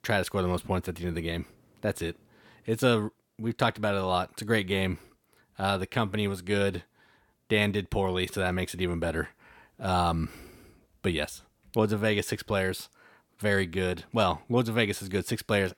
try to score the most points at the end of the game. That's it. It's a we've talked about it a lot. It's a great game. Uh, the company was good. Dan did poorly, so that makes it even better. Um, but yes, Lords of Vegas, six players, very good. Well, Lords of Vegas is good, six players.